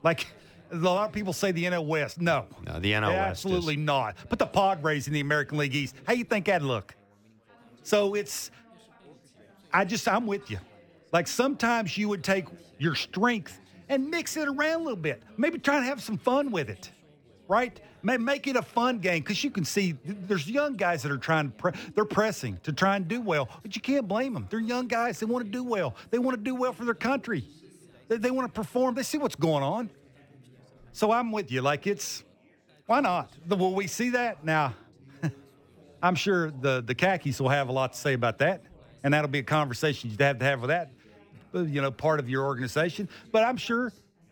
Like a lot of people say, the NL West. No, No, the NL Absolutely West. Absolutely not. But the pod Padres in the American League East. How you think that look? So it's, I just, I'm with you. Like, sometimes you would take your strength and mix it around a little bit. Maybe try to have some fun with it, right? Maybe make it a fun game, because you can see there's young guys that are trying, they're pressing to try and do well, but you can't blame them. They're young guys. They want to do well. They want to do well for their country. They want to perform. They see what's going on. So I'm with you. Like, it's, why not? Will we see that now? I'm sure the the khakis will have a lot to say about that, and that'll be a conversation you'd have to have with that you know part of your organization. But I'm sure